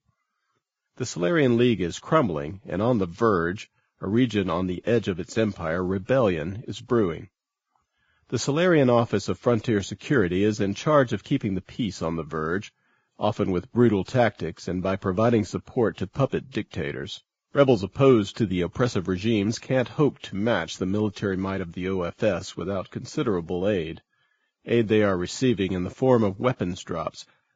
The Solarian League is crumbling and on the verge a region on the edge of its empire, rebellion is brewing. the solarian office of frontier security is in charge of keeping the peace on the verge, often with brutal tactics and by providing support to puppet dictators. rebels opposed to the oppressive regimes can't hope to match the military might of the o. f. s. without considerable aid. aid they are receiving in the form of weapons drops